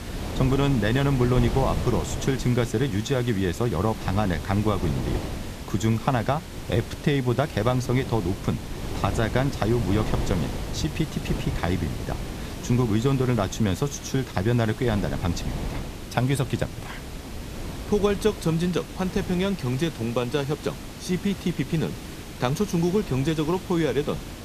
정부는 내년은 물론이고 앞으로 수출 증가세를 유지하기 위해서 여러 방안을 강구하고 있는데요. 그중 하나가 FTA보다 개방성이 더 높은 다자간 자유무역협정의 CPTPP 가입입니다. 중국 의존도를 낮추면서 수출 다변화를 꾀한다는 방침입니다. 장규석 기자입니다. 포괄적 점진적 환태평양 경제 동반자 협정 CPTPP는 당초 중국을 경제적으로 포위하려던